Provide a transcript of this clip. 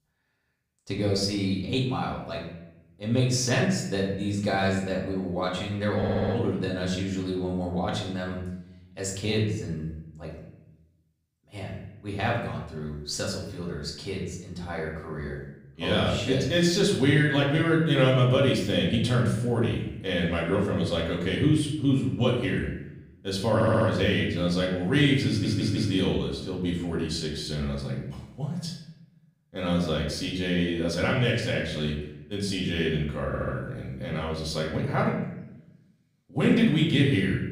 to go see 8 mile like it makes sense that these guys that we were watching they're older than us usually when we're watching them as kids and like man we have gone through cecil fielder's kids entire career yeah shit. it's it's just weird like we were you know my buddy's thing he turned 40 and my girlfriend was like okay who's who's what here as far as age. And I was like, well, Reeves is the oldest. He'll be 46 soon. And I was like, what? And I was like, CJ. I said, I'm next, actually. Then CJ, then Carter. And and I was just like, "When? how did, when did we get here